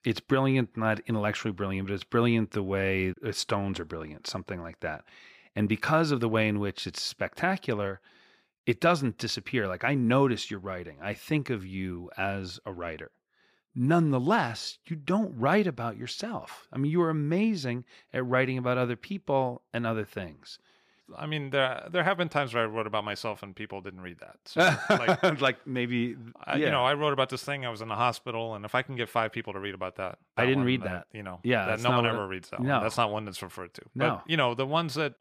it's brilliant not intellectually brilliant but it's brilliant the way the stones are brilliant something like that and because of the way in which it's spectacular, it doesn't disappear. Like, I notice your writing, I think of you as a writer. Nonetheless, you don't write about yourself. I mean, you're amazing at writing about other people and other things. I mean, there there have been times where I wrote about myself and people didn't read that. So, like, like maybe yeah. I, you know, I wrote about this thing I was in the hospital, and if I can get five people to read about that, that I didn't one, read that. You know, yeah, that no, one it, that no one ever reads that. that's not one that's referred to. No, but, you know, the ones that